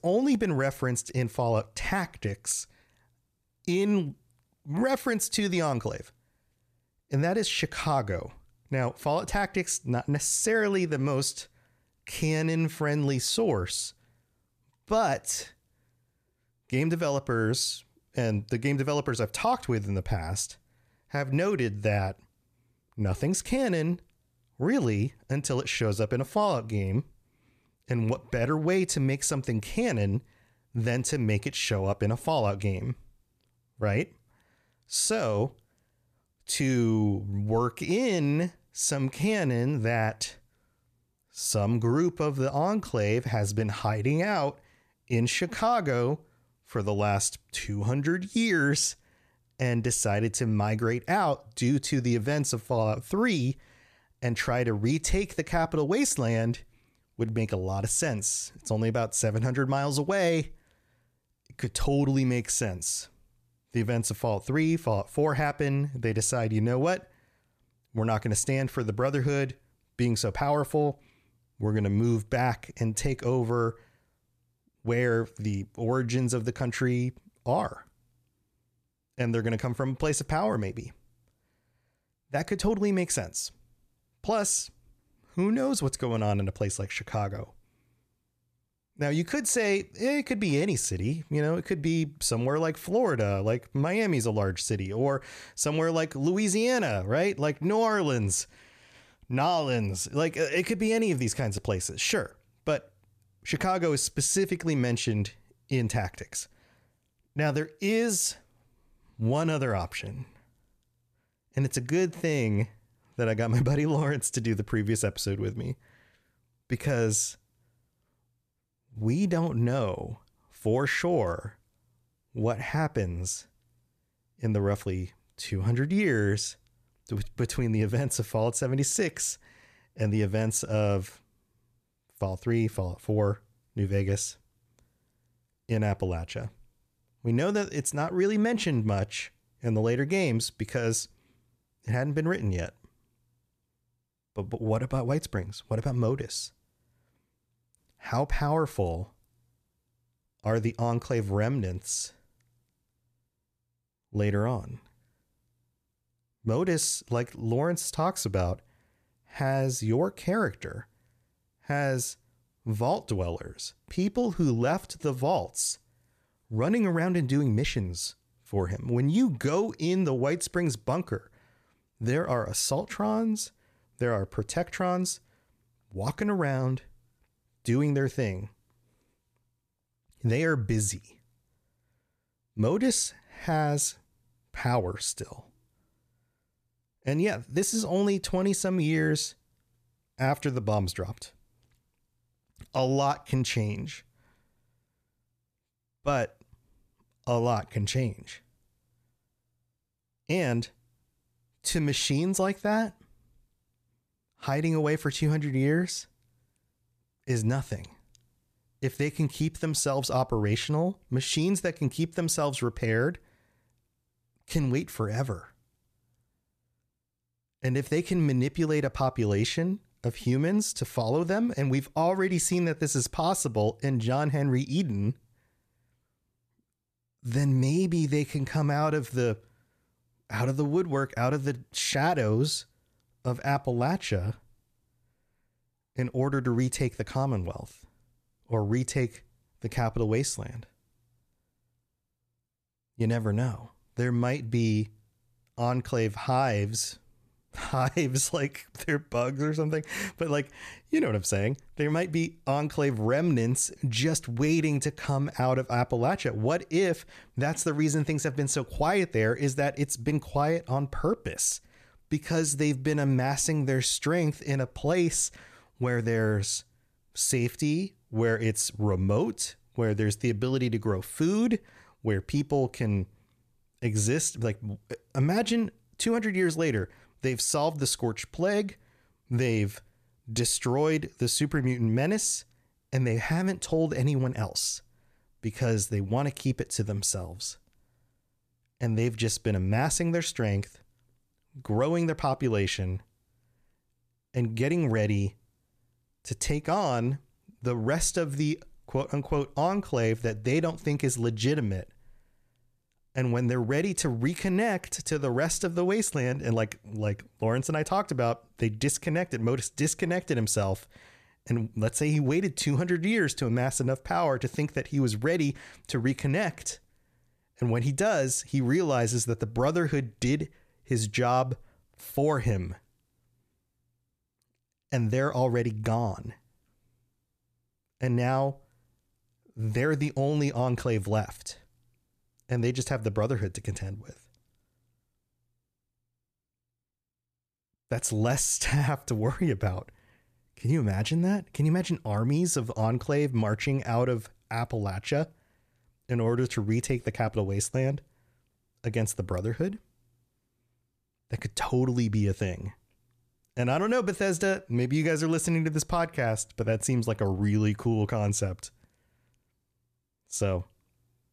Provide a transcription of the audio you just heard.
only been referenced in Fallout Tactics in reference to the Enclave, and that is Chicago. Now, Fallout Tactics, not necessarily the most canon friendly source, but game developers and the game developers I've talked with in the past have noted that nothing's canon really until it shows up in a Fallout game. And what better way to make something canon than to make it show up in a Fallout game, right? So, to work in some canon that some group of the Enclave has been hiding out in Chicago for the last 200 years and decided to migrate out due to the events of Fallout 3 and try to retake the capital wasteland would make a lot of sense it's only about 700 miles away it could totally make sense the events of fall three fall four happen they decide you know what we're not going to stand for the brotherhood being so powerful we're going to move back and take over where the origins of the country are and they're going to come from a place of power maybe that could totally make sense plus who knows what's going on in a place like Chicago? Now, you could say yeah, it could be any city. You know, it could be somewhere like Florida, like Miami's a large city, or somewhere like Louisiana, right? Like New Orleans, Nolens. Like, it could be any of these kinds of places, sure. But Chicago is specifically mentioned in tactics. Now, there is one other option, and it's a good thing. That I got my buddy Lawrence to do the previous episode with me, because we don't know for sure what happens in the roughly 200 years between the events of Fall at 76 and the events of Fall Three, Fall Four, New Vegas in Appalachia. We know that it's not really mentioned much in the later games because it hadn't been written yet but what about white springs? what about modus? how powerful are the enclave remnants later on? modus, like lawrence talks about, has your character has vault dwellers, people who left the vaults, running around and doing missions for him. when you go in the white springs bunker, there are assault trons there are protectrons walking around doing their thing they are busy modus has power still and yeah this is only 20-some years after the bombs dropped a lot can change but a lot can change and to machines like that Hiding away for 200 years is nothing. If they can keep themselves operational, machines that can keep themselves repaired can wait forever. And if they can manipulate a population of humans to follow them and we've already seen that this is possible in John Henry Eden, then maybe they can come out of the out of the woodwork, out of the shadows. Of Appalachia in order to retake the Commonwealth or retake the capital wasteland. You never know. There might be enclave hives, hives like they're bugs or something, but like you know what I'm saying. There might be enclave remnants just waiting to come out of Appalachia. What if that's the reason things have been so quiet there is that it's been quiet on purpose? because they've been amassing their strength in a place where there's safety, where it's remote, where there's the ability to grow food, where people can exist like imagine 200 years later, they've solved the scorch plague, they've destroyed the super mutant menace and they haven't told anyone else because they want to keep it to themselves and they've just been amassing their strength Growing their population and getting ready to take on the rest of the quote-unquote enclave that they don't think is legitimate. And when they're ready to reconnect to the rest of the wasteland, and like like Lawrence and I talked about, they disconnected. Modus disconnected himself, and let's say he waited two hundred years to amass enough power to think that he was ready to reconnect. And when he does, he realizes that the Brotherhood did his job for him and they're already gone and now they're the only enclave left and they just have the brotherhood to contend with that's less to have to worry about can you imagine that can you imagine armies of enclave marching out of Appalachia in order to retake the capital wasteland against the brotherhood that could totally be a thing. And I don't know Bethesda, maybe you guys are listening to this podcast, but that seems like a really cool concept. So,